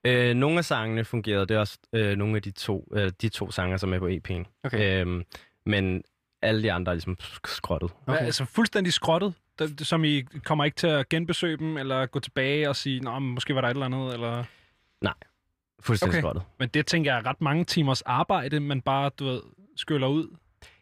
nogle af sangene fungerede. Det er også øh, nogle af de to... Øh, de to sanger, som er på EP'en. Okay. Øhm, men... Alle de andre er ligesom skrottet. Okay. Okay. Altså fuldstændig skrottet. Som I kommer ikke til at genbesøge dem eller gå tilbage og sige, Nej, måske var der et eller andet eller? Nej, fuldstændig okay. skrottet. Men det tænker jeg er ret mange timers arbejde, man bare du ved skyller ud.